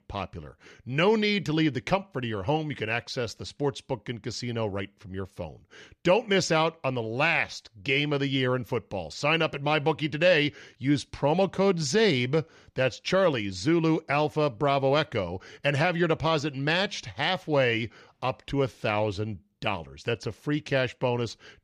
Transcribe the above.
popular. No need to leave the comfort of your home. You can access the Sportsbook and Casino right from your phone. Don't miss out on the last game of the year in football. Sign up at MyBookie today. Use promo code ZABE, that's Charlie, Zulu, Alpha, Bravo, Echo, and have your deposit matched halfway up to $1,000. That's a free cash bonus